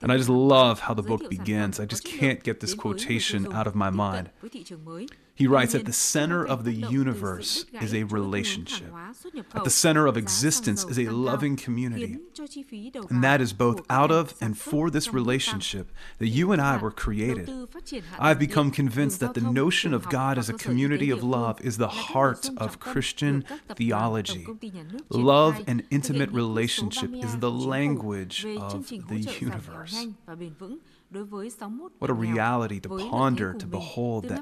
and I just love how the book begins. I just can't get this quotation out of my mind. He writes At the center of the universe is a relationship. At the center of existence is a loving community. And that is both out of and for this relationship that you and I were created. I have become convinced that the notion of God as a community of love is the heart of Christian theology. Love and intimate relationship is the language of the universe. What a reality to ponder, to behold! That